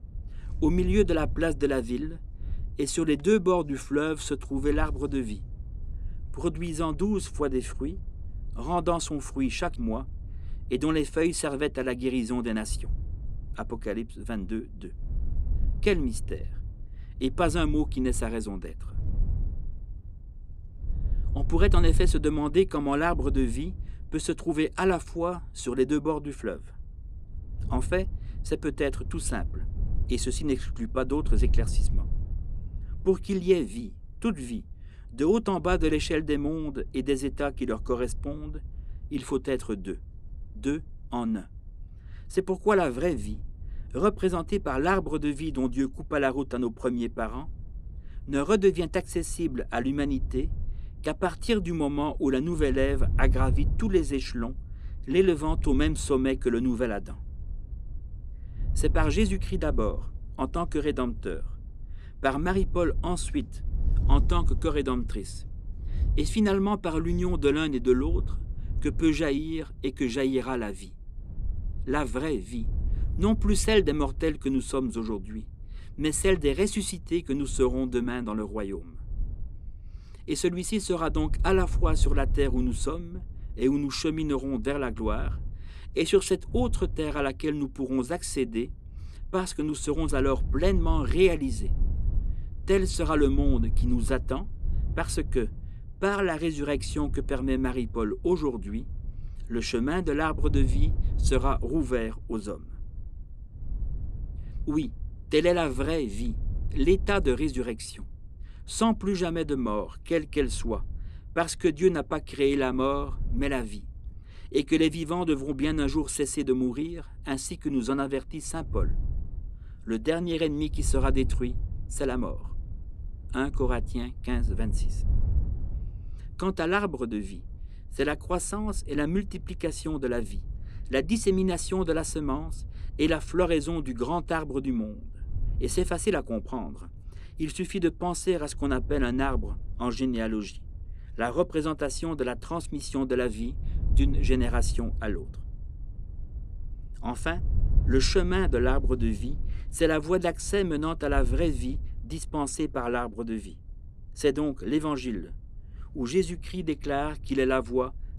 Au milieu de la place de la ville, et sur les deux bords du fleuve se trouvait l'arbre de vie, produisant douze fois des fruits, rendant son fruit chaque mois, et dont les feuilles servaient à la guérison des nations. Apocalypse 22, 2. Quel mystère! Et pas un mot qui n'ait sa raison d'être. On pourrait en effet se demander comment l'arbre de vie peut se trouver à la fois sur les deux bords du fleuve. En fait, c'est peut-être tout simple, et ceci n'exclut pas d'autres éclaircissements. Pour qu'il y ait vie, toute vie, de haut en bas de l'échelle des mondes et des états qui leur correspondent, il faut être deux, deux en un. C'est pourquoi la vraie vie, représentée par l'arbre de vie dont Dieu coupa la route à nos premiers parents, ne redevient accessible à l'humanité qu'à partir du moment où la nouvelle Ève a gravi tous les échelons, l'élevant au même sommet que le nouvel Adam. C'est par Jésus-Christ d'abord, en tant que Rédempteur. Par Marie-Paul, ensuite, en tant que corédemptrice, et finalement par l'union de l'un et de l'autre, que peut jaillir et que jaillira la vie. La vraie vie, non plus celle des mortels que nous sommes aujourd'hui, mais celle des ressuscités que nous serons demain dans le royaume. Et celui-ci sera donc à la fois sur la terre où nous sommes et où nous cheminerons vers la gloire, et sur cette autre terre à laquelle nous pourrons accéder, parce que nous serons alors pleinement réalisés. Tel sera le monde qui nous attend, parce que, par la résurrection que permet Marie-Paul aujourd'hui, le chemin de l'arbre de vie sera rouvert aux hommes. Oui, telle est la vraie vie, l'état de résurrection, sans plus jamais de mort, quelle qu'elle soit, parce que Dieu n'a pas créé la mort, mais la vie, et que les vivants devront bien un jour cesser de mourir, ainsi que nous en avertit Saint Paul. Le dernier ennemi qui sera détruit, c'est la mort. 1 Corinthiens 15, 26. Quant à l'arbre de vie, c'est la croissance et la multiplication de la vie, la dissémination de la semence et la floraison du grand arbre du monde. Et c'est facile à comprendre. Il suffit de penser à ce qu'on appelle un arbre en généalogie, la représentation de la transmission de la vie d'une génération à l'autre. Enfin, le chemin de l'arbre de vie, c'est la voie d'accès menant à la vraie vie dispensée par l'arbre de vie. C'est donc l'évangile, où Jésus-Christ déclare qu'il est la voie,